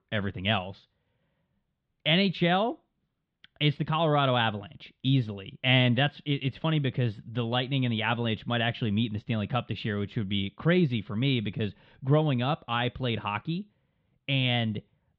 everything else. NHL? It's the Colorado Avalanche, easily. And that's it, it's funny because the Lightning and the Avalanche might actually meet in the Stanley Cup this year, which would be crazy for me because growing up I played hockey and